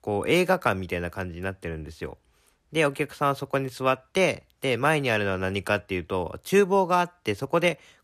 こう、映画館みたいな感じになってるんですよ。で、お客さんはそこに座って、で、前にあるのは何かっていうと、厨房があって、そこで